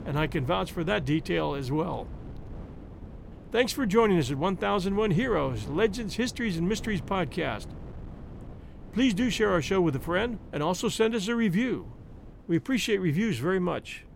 And I can vouch for that detail as well. Thanks for joining us at 1001 Heroes, Legends, Histories, and Mysteries Podcast. Please do share our show with a friend and also send us a review. We appreciate reviews very much.